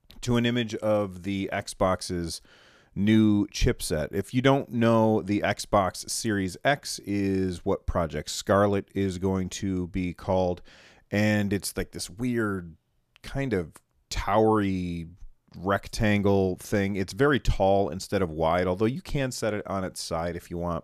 to an image of the Xbox's new chipset. If you don't know, the Xbox Series X is what Project Scarlet is going to be called. And it's like this weird kind of towery. Rectangle thing. It's very tall instead of wide, although you can set it on its side if you want.